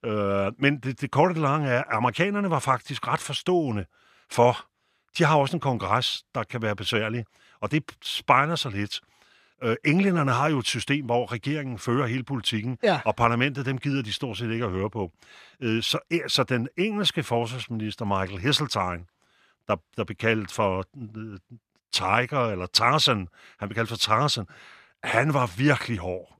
Øh, Men det, det korte det lange er, at amerikanerne var faktisk ret forstående, for de har også en kongres, der kan være besværlig, og det spejler sig lidt englænderne har jo et system, hvor regeringen fører hele politikken, ja. og parlamentet, dem gider de stort set ikke at høre på. Så den engelske forsvarsminister Michael Heseltine, der, der blev kaldt for Tiger, eller Tarzan, han blev kaldt for Tarzan, han var virkelig hård.